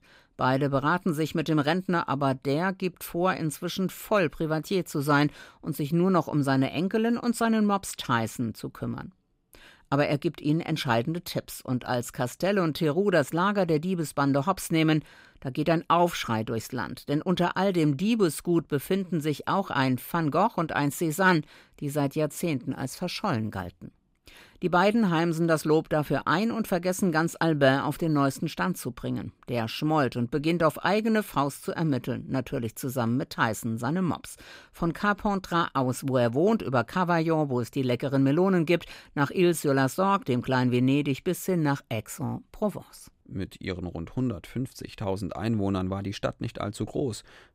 Beide beraten sich mit dem Rentner, aber der gibt vor, inzwischen voll Privatier zu sein und sich nur noch um seine Enkelin und seinen Mops Tyson zu kümmern. Aber er gibt ihnen entscheidende Tipps und als Castell und Theroux das Lager der Diebesbande Hobbs nehmen, da geht ein Aufschrei durchs Land. Denn unter all dem Diebesgut befinden sich auch ein Van Gogh und ein Cezanne, die seit Jahrzehnten als verschollen galten die beiden heimsen das lob dafür ein und vergessen ganz albin auf den neuesten stand zu bringen der schmollt und beginnt auf eigene faust zu ermitteln natürlich zusammen mit tyson seine mops von carpentras aus wo er wohnt über cavaillon wo es die leckeren melonen gibt nach ile sur la sorg dem kleinen venedig bis hin nach aix-en-provence mit ihren rund 150.000 einwohnern war die stadt nicht allzu groß